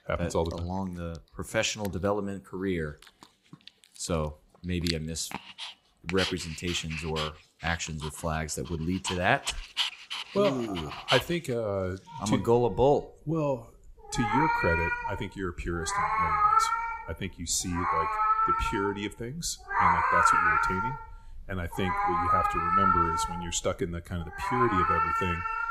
that, all the along time. Along the professional development career. So maybe I miss representations or actions or flags that would lead to that. Well, Ooh. I think. Uh, I'm to, a goal of bull. Well, to your credit, I think you're a purist in many ways. I think you see like the purity of things and like that's what you're attaining. And I think what you have to remember is when you're stuck in the kind of the purity of everything,